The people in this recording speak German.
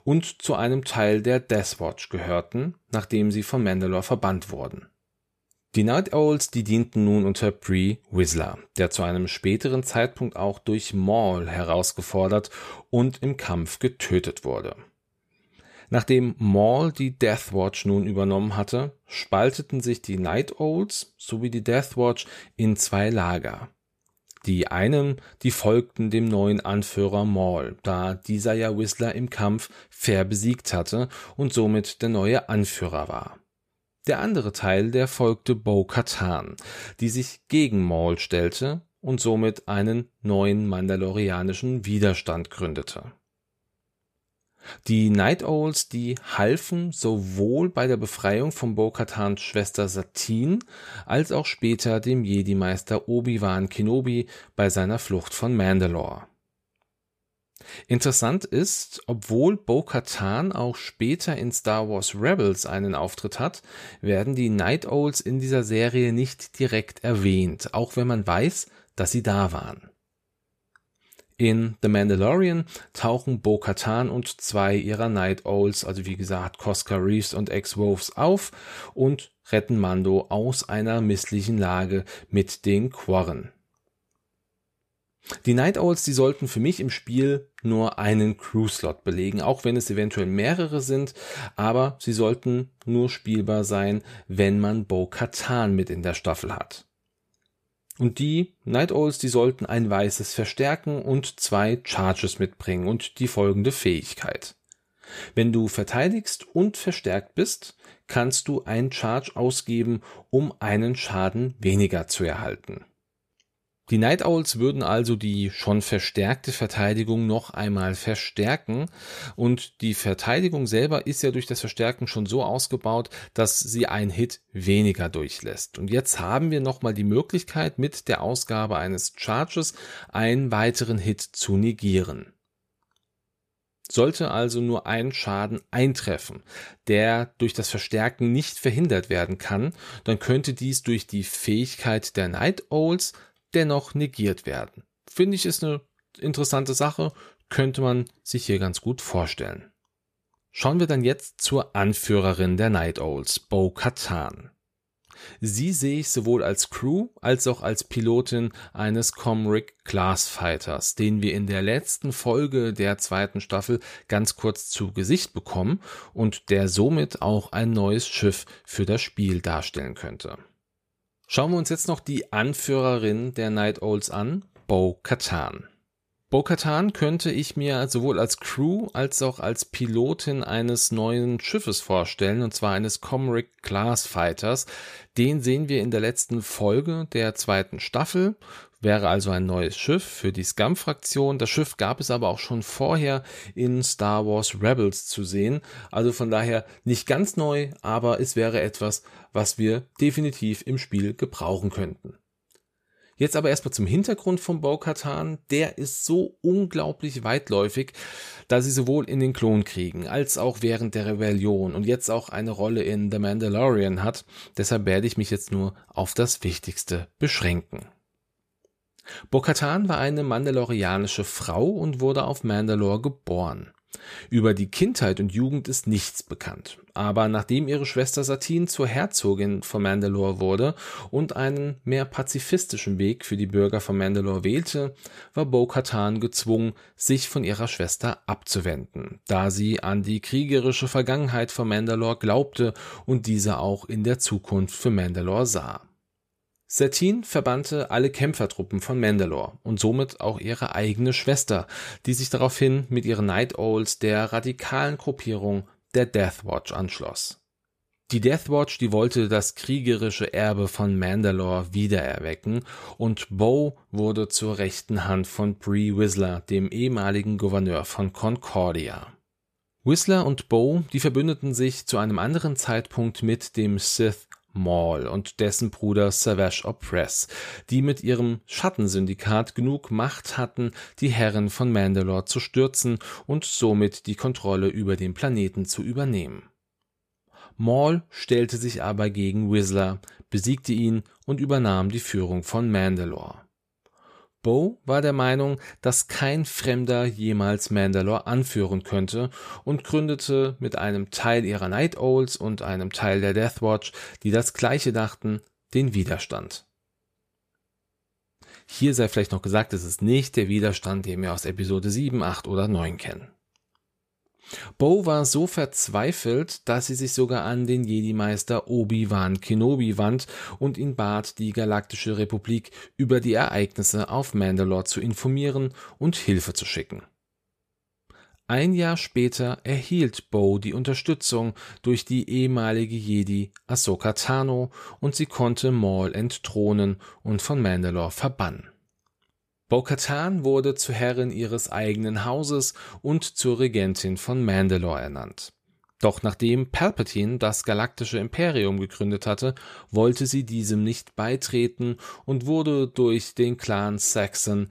und zu einem Teil der Death Watch gehörten, nachdem sie von Mandalore verbannt wurden. Die Night Owls die dienten nun unter Pre Whistler, der zu einem späteren Zeitpunkt auch durch Maul herausgefordert und im Kampf getötet wurde. Nachdem Maul die Death Watch nun übernommen hatte, spalteten sich die Night Olds sowie die Death Watch in zwei Lager. Die einen, die folgten dem neuen Anführer Maul, da dieser ja Whistler im Kampf fair besiegt hatte und somit der neue Anführer war. Der andere Teil, der folgte bo die sich gegen Maul stellte und somit einen neuen mandalorianischen Widerstand gründete. Die Night Owls, die halfen sowohl bei der Befreiung von Bo-Katans Schwester Satine als auch später dem Jedi-Meister Obi-Wan Kenobi bei seiner Flucht von Mandalore. Interessant ist, obwohl Bo-Katan auch später in Star Wars Rebels einen Auftritt hat, werden die Night Owls in dieser Serie nicht direkt erwähnt, auch wenn man weiß, dass sie da waren. In The Mandalorian tauchen Bo-Katan und zwei ihrer Night Owls, also wie gesagt, coska Reeves und Ex-Wolves auf und retten Mando aus einer misslichen Lage mit den Quarren. Die Night Owls, die sollten für mich im Spiel nur einen Crew-Slot belegen, auch wenn es eventuell mehrere sind, aber sie sollten nur spielbar sein, wenn man Bokatan mit in der Staffel hat. Und die Night Owls, die sollten ein weißes verstärken und zwei Charges mitbringen und die folgende Fähigkeit. Wenn du verteidigst und verstärkt bist, kannst du ein Charge ausgeben, um einen Schaden weniger zu erhalten. Die Night Owls würden also die schon verstärkte Verteidigung noch einmal verstärken und die Verteidigung selber ist ja durch das Verstärken schon so ausgebaut, dass sie einen Hit weniger durchlässt und jetzt haben wir noch mal die Möglichkeit mit der Ausgabe eines Charges einen weiteren Hit zu negieren. Sollte also nur ein Schaden eintreffen, der durch das Verstärken nicht verhindert werden kann, dann könnte dies durch die Fähigkeit der Night Owls Dennoch negiert werden. Finde ich, ist eine interessante Sache, könnte man sich hier ganz gut vorstellen. Schauen wir dann jetzt zur Anführerin der Night Owls, Bo Katan. Sie sehe ich sowohl als Crew als auch als Pilotin eines Comric Class Fighters, den wir in der letzten Folge der zweiten Staffel ganz kurz zu Gesicht bekommen und der somit auch ein neues Schiff für das Spiel darstellen könnte. Schauen wir uns jetzt noch die Anführerin der Night-Owls an, Bo Katan. Bokatan könnte ich mir sowohl als Crew als auch als Pilotin eines neuen Schiffes vorstellen, und zwar eines Comrick Class Fighters. Den sehen wir in der letzten Folge der zweiten Staffel, wäre also ein neues Schiff für die Scum-Fraktion. Das Schiff gab es aber auch schon vorher in Star Wars Rebels zu sehen. Also von daher nicht ganz neu, aber es wäre etwas, was wir definitiv im Spiel gebrauchen könnten. Jetzt aber erstmal zum Hintergrund von bo Der ist so unglaublich weitläufig, da sie sowohl in den Klonkriegen als auch während der Rebellion und jetzt auch eine Rolle in The Mandalorian hat. Deshalb werde ich mich jetzt nur auf das Wichtigste beschränken. bo war eine mandalorianische Frau und wurde auf Mandalore geboren über die Kindheit und Jugend ist nichts bekannt. Aber nachdem ihre Schwester Satin zur Herzogin von Mandalore wurde und einen mehr pazifistischen Weg für die Bürger von Mandalore wählte, war Bo Katan gezwungen, sich von ihrer Schwester abzuwenden, da sie an die kriegerische Vergangenheit von Mandalore glaubte und diese auch in der Zukunft für Mandalore sah. Satine verbannte alle Kämpfertruppen von Mandalore und somit auch ihre eigene Schwester, die sich daraufhin mit ihren Night Owls der radikalen Gruppierung der Death Watch anschloss. Die Death Watch, die wollte das kriegerische Erbe von Mandalore wiedererwecken und Bo wurde zur rechten Hand von Bree Whistler, dem ehemaligen Gouverneur von Concordia. Whistler und Bo, die verbündeten sich zu einem anderen Zeitpunkt mit dem Sith Maul und dessen Bruder Savage Opress, die mit ihrem Schattensyndikat genug Macht hatten, die Herren von Mandalore zu stürzen und somit die Kontrolle über den Planeten zu übernehmen. Maul stellte sich aber gegen Whistler, besiegte ihn und übernahm die Führung von Mandalore. Bo war der Meinung, dass kein Fremder jemals Mandalore anführen könnte und gründete mit einem Teil ihrer Night Owls und einem Teil der Death Watch, die das Gleiche dachten, den Widerstand. Hier sei vielleicht noch gesagt, es ist nicht der Widerstand, den wir aus Episode 7, 8 oder 9 kennen. Bo war so verzweifelt, dass sie sich sogar an den Jedi-Meister Obi-Wan Kenobi wand und ihn bat, die Galaktische Republik über die Ereignisse auf Mandalore zu informieren und Hilfe zu schicken. Ein Jahr später erhielt Bo die Unterstützung durch die ehemalige Jedi Ahsoka Tano und sie konnte Maul entthronen und von Mandalore verbannen. Bokatan wurde zur Herrin ihres eigenen Hauses und zur Regentin von Mandalore ernannt. Doch nachdem Palpatine das galaktische Imperium gegründet hatte, wollte sie diesem nicht beitreten und wurde durch den Clan Saxon,